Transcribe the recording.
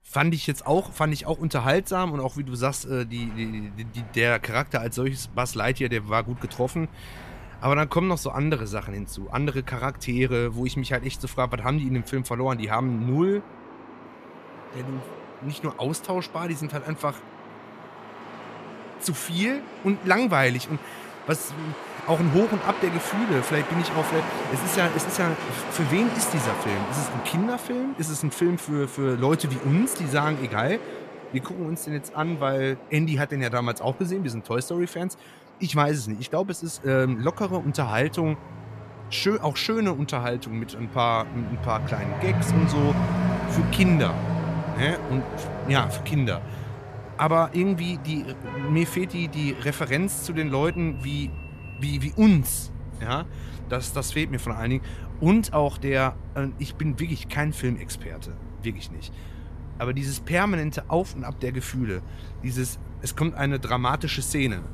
fand ich jetzt auch fand ich auch unterhaltsam und auch wie du sagst die, die, die, der Charakter als solches bas Lightyear, der war gut getroffen aber dann kommen noch so andere Sachen hinzu andere Charaktere wo ich mich halt echt so frage was haben die in dem Film verloren die haben null denn nicht nur austauschbar die sind halt einfach zu viel und langweilig und was auch ein Hoch und Ab der Gefühle. Vielleicht bin ich auch vielleicht. Es ist ja, es ist ja. Für wen ist dieser Film? Ist es ein Kinderfilm? Ist es ein Film für, für Leute wie uns, die sagen, egal, wir gucken uns den jetzt an, weil Andy hat den ja damals auch gesehen? Wir sind Toy Story-Fans. Ich weiß es nicht. Ich glaube, es ist ähm, lockere Unterhaltung, schön, auch schöne Unterhaltung mit ein, paar, mit ein paar kleinen Gags und so für Kinder. Ne? Und f- ja, für Kinder. Aber irgendwie, die, mir fehlt die, die Referenz zu den Leuten wie, wie, wie uns. Ja? Das, das fehlt mir von allen Dingen. Und auch der, ich bin wirklich kein Filmexperte, wirklich nicht. Aber dieses permanente Auf und Ab der Gefühle, dieses, es kommt eine dramatische Szene,